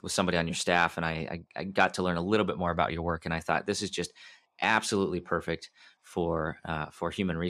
with somebody on your staff, and I, I, I, got to learn a little bit more about your work. And I thought this is just absolutely perfect for uh, for human